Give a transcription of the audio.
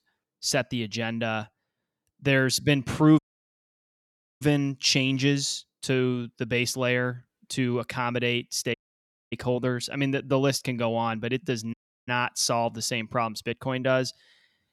set the agenda. There's been proven changes to the base layer. To accommodate stakeholders, I mean the, the list can go on, but it does not solve the same problems Bitcoin does,